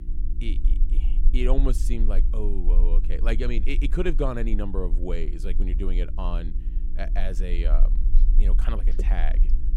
it, it almost seemed like oh, oh, okay, like I mean, it, it could have gone any number of ways. Like when you're doing it on as a, um, you know, kind of like a tag,